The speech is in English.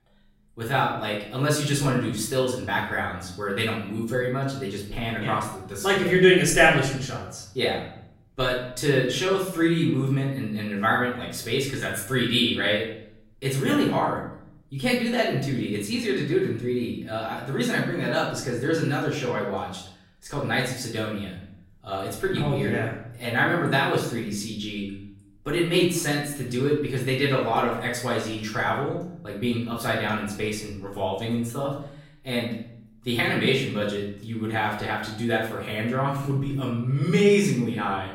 without like unless you just want to do stills and backgrounds where they don't move very much and they just pan yeah. across the, the Like the, if you're doing establishing shots yeah but to show 3D movement in, in an environment like space cuz that's 3D right it's really yeah. hard you can't do that in 2d it's easier to do it in 3d uh, I, the reason i bring that up is because there's another show i watched it's called knights of sidonia uh, it's pretty oh, weird yeah. and i remember that was 3d cg but it made sense to do it because they did a lot of xyz travel like being upside down in space and revolving and stuff and the animation budget you would have to have to do that for hand drawn would be amazingly high